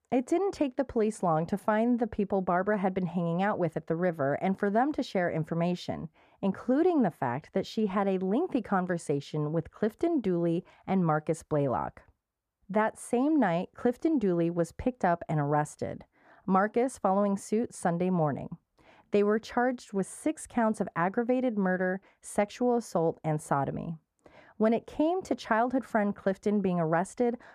It didn't take the police long to find the people Barbara had been hanging out with at the river and for them to share information, including the fact that she had a lengthy conversation with Clifton Dooley and Marcus Blaylock that same night clifton dooley was picked up and arrested marcus following suit sunday morning they were charged with six counts of aggravated murder sexual assault and sodomy. when it came to childhood friend clifton being arrested